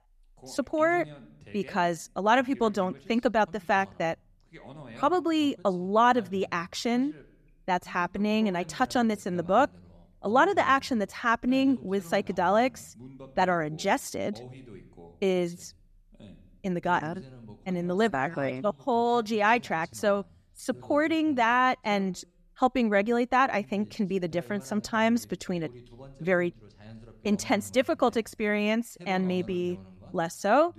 support, because a lot of people don't think about the fact that probably a lot of the action that's happening, and I touch on this in the book, a lot of the action that's happening with psychedelics that are ingested is. In the gut yeah. and in the liver, exactly. the whole GI tract. So, supporting that and helping regulate that, I think, can be the difference sometimes between a very intense, difficult experience and maybe less so.